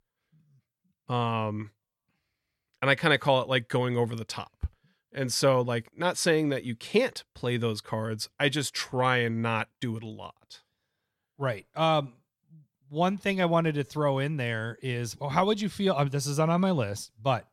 um, and I kind of call it like going over the top, and so like not saying that you can't play those cards. I just try and not do it a lot. Right. Um. One thing I wanted to throw in there is, well, how would you feel? Uh, this is not on my list, but